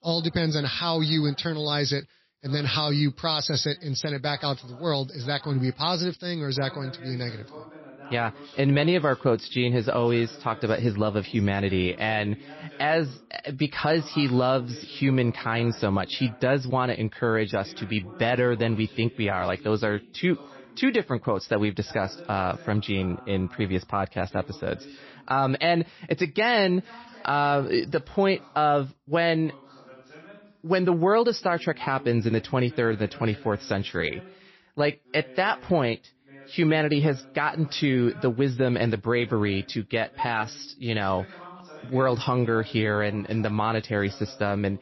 all depends on how you internalize it and then how you process it and send it back out to the world. Is that going to be a positive thing or is that going to be a negative thing? Yeah. In many of our quotes, Gene has always talked about his love of humanity. And as because he loves humankind so much, he does want to encourage us to be better than we think we are. Like those are two. Two different quotes that we've discussed uh, from Gene in previous podcast episodes, um, and it's again uh, the point of when, when the world of Star Trek happens in the twenty third and the twenty fourth century, like at that point, humanity has gotten to the wisdom and the bravery to get past, you know. World hunger here, and, and the monetary system, and